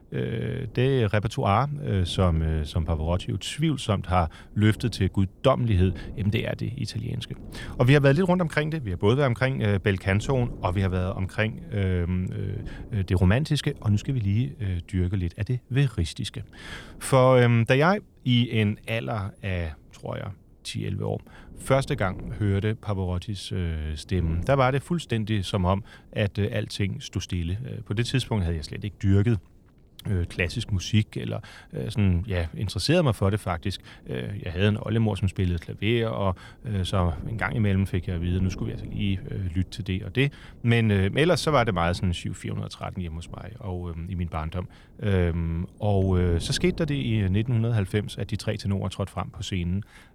det repertoire, som, som Pavarotti utvivlsomt har løftet til Guddommelighed, det er det italienske. Og vi har været lidt rundt omkring det. Vi har både været omkring uh, Belcantoen, og vi har været omkring uh, uh, det romantiske, og nu skal vi lige uh, dyrke lidt af det veristiske. For uh, da jeg i en alder af, tror jeg, 10-11 år, første gang hørte Pavarotti's uh, stemme, der var det fuldstændig som om, at uh, alting stod stille. Uh, på det tidspunkt havde jeg slet ikke dyrket. Øh, klassisk musik, eller øh, sådan, ja, interesserede mig for det faktisk. Øh, jeg havde en oldemor, som spillede klaver og øh, så en gang imellem fik jeg at vide, at nu skulle vi altså lige øh, lytte til det og det. Men øh, ellers så var det meget sådan 7.413 hjemme hos mig, og øh, i min barndom. Øh, og øh, så skete der det i 1990, at de tre tenorer trådte frem på scenen,